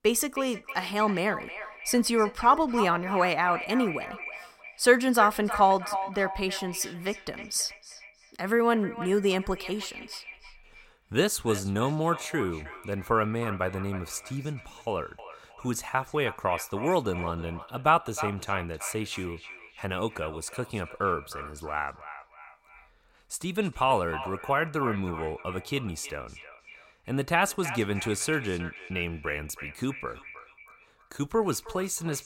basically a Hail Mary, since you were probably on your way out anyway. Surgeons often called their patients victims. Everyone knew the implications. This was no more true than for a man by the name of Stephen Pollard, who was halfway across the world in London about the same time that Seishu Hanaoka was cooking up herbs in his lab. Stephen Pollard required the removal of a kidney stone, and the task was given to a surgeon named Bransby Cooper. Cooper was placed in his